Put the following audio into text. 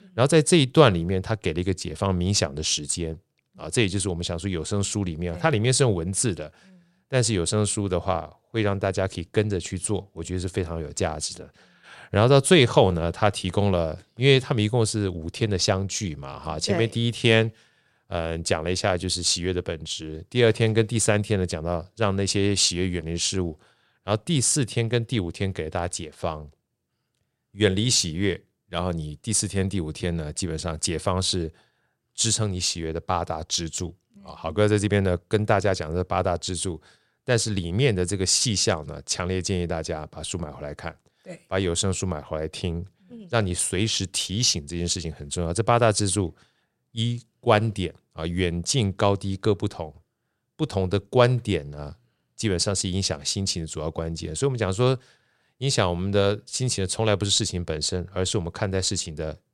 然后在这一段里面，他给了一个解放冥想的时间啊，这也就是我们想说有声书里面，它里面是用文字的，但是有声书的话会让大家可以跟着去做，我觉得是非常有价值的。然后到最后呢，他提供了，因为他们一共是五天的相聚嘛，哈，前面第一天，嗯，讲了一下就是喜悦的本质，第二天跟第三天呢讲到让那些喜悦远离事物，然后第四天跟第五天给大家解放，远离喜悦。然后你第四天、第五天呢，基本上解放是支撑你喜悦的八大支柱啊。好哥在这边呢，跟大家讲这八大支柱，但是里面的这个细项呢，强烈建议大家把书买回来看，把有声书买回来听，让你随时提醒这件事情很重要。这八大支柱，一观点啊，远近高低各不同，不同的观点呢，基本上是影响心情的主要关键，所以我们讲说。影响我们的心情的从来不是事情本身，而是我们看待事情的